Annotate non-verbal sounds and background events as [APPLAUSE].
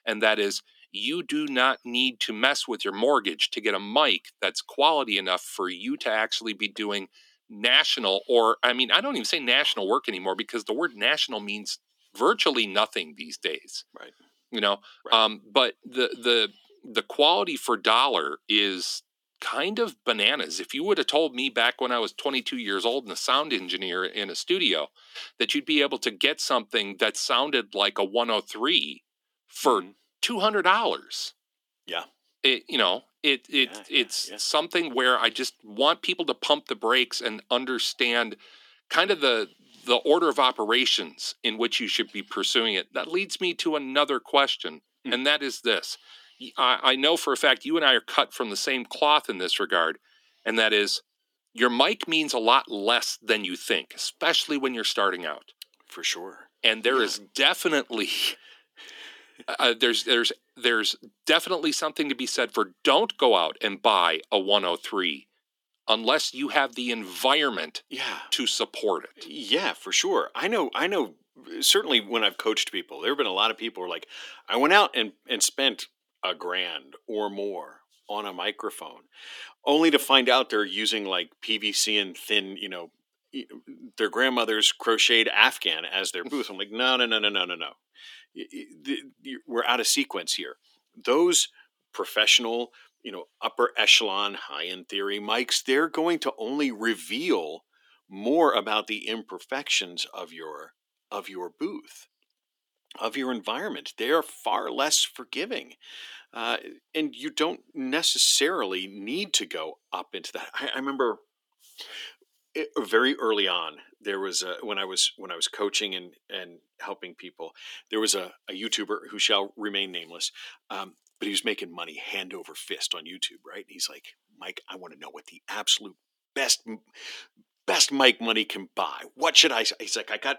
and that is you do not need to mess with your mortgage to get a mic that's quality enough for you to actually be doing national or i mean i don't even say national work anymore because the word national means virtually nothing these days right you know right. Um, but the the the quality for dollar is kind of bananas if you would have told me back when i was 22 years old and a sound engineer in a studio that you'd be able to get something that sounded like a 103 for mm-hmm. $200 yeah it, you know it, it yeah, it's yeah, yeah. something where i just want people to pump the brakes and understand kind of the the order of operations in which you should be pursuing it that leads me to another question mm-hmm. and that is this I know for a fact you and I are cut from the same cloth in this regard, and that is your mic means a lot less than you think, especially when you're starting out. For sure, and there yeah. is definitely [LAUGHS] uh, there's there's there's definitely something to be said for don't go out and buy a 103 unless you have the environment yeah. to support it. Yeah, for sure. I know. I know. Certainly, when I've coached people, there have been a lot of people who are like, I went out and and spent a grand or more on a microphone only to find out they're using like pvc and thin you know their grandmother's crocheted afghan as their booth i'm like no no no no no no no we're out of sequence here those professional you know upper echelon high end theory mics they're going to only reveal more about the imperfections of your of your booth of your environment they are far less forgiving uh, and you don't necessarily need to go up into that. I, I remember it, very early on there was a, when I was, when I was coaching and, and helping people, there was a, a YouTuber who shall remain nameless. Um, but he was making money hand over fist on YouTube, right? And he's like, Mike, I want to know what the absolute best, best Mike money can buy. What should I say? He's like, I got